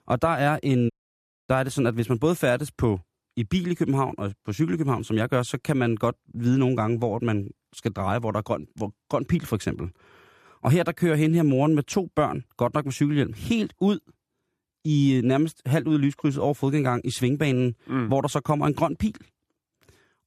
Og der er, en, der er det sådan, at hvis man både færdes på i bil i København og på cykel i København, som jeg gør, så kan man godt vide nogle gange, hvor man skal dreje, hvor der er grøn, hvor, grøn pil, for eksempel. Og her, der kører hen her morgen med to børn, godt nok med cykelhjelm, helt ud i nærmest halv ud i lyskrydset over fodgængang i svingbanen, mm. hvor der så kommer en grøn pil.